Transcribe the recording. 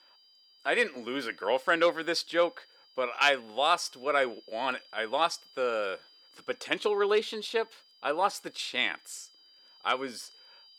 I didn't lose a girlfriend over this joke. But I lost what I wanted I lost the the potential relationship. I lost the chance I was